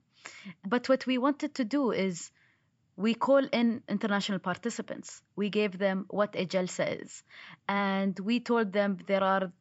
But what we wanted to do is. We call in international participants. We gave them what a jalsa is, and we told them there are